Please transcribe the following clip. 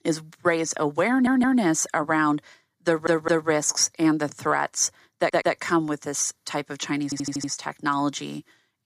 is raise awareness around the risks and the threats that come with this type of chinese technology